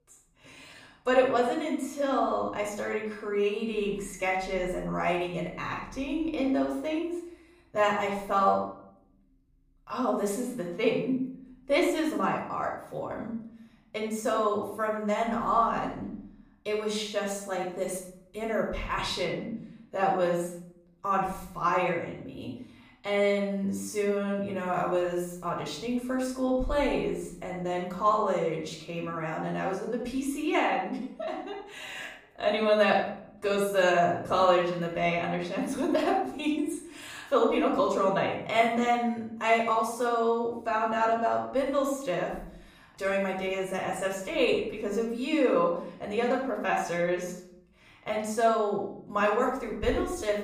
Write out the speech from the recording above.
But it wasn't until I started creating sketches and writing and acting in those things. That I felt, oh, this is the thing. This is my art form. And so from then on, it was just like this inner passion that was on fire in me. And soon, you know, I was auditioning for school plays, and then college came around, and I was in the PCN. Anyone that goes to college in the bay understands what that means filipino cultural night and then i also found out about bindle stiff during my days at sf state because of you and the other professors and so my work through bindle stiff